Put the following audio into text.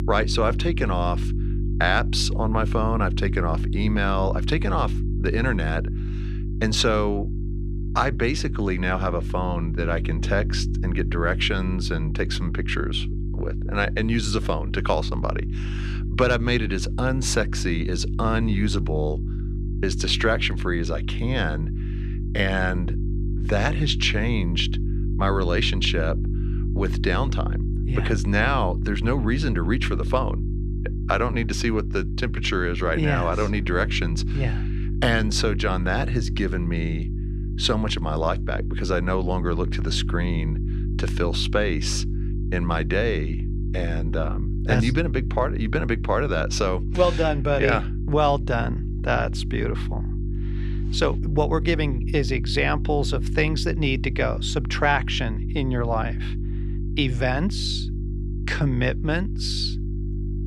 right so i've taken off apps on my phone i've taken off email i've taken off the internet and so i basically now have a phone that i can text and get directions and take some pictures with and, and uses a phone to call somebody but i've made it as unsexy as unusable as distraction free as i can and that has changed my relationship with downtime yeah. because now there's no reason to reach for the phone I don't need to see what the temperature is right yes. now. I don't need directions. Yeah, and so John, that has given me so much of my life back because I no longer look to the screen to fill space in my day. And um, and you've been a big part. Of, you've been a big part of that. So well done, buddy. Yeah. Well done. That's beautiful. So what we're giving is examples of things that need to go subtraction in your life, events, commitments.